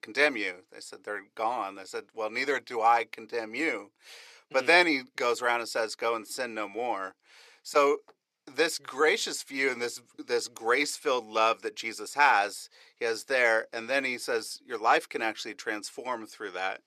condemn you they said they're gone they said well neither do I condemn you but mm-hmm. then he goes around and says go and sin no more so this gracious view and this this grace filled love that Jesus has, he has there, and then he says your life can actually transform through that